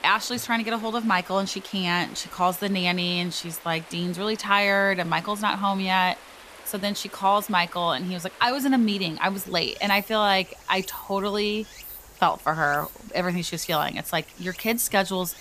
Ashley's trying to get a hold of Michael and she can't. She calls the nanny and she's like, "Dean's really tired and Michael's not home yet." So then she calls Michael and he was like, "I was in a meeting. I was late." And I feel like I totally felt for her. Everything she was feeling. It's like your kid's schedules,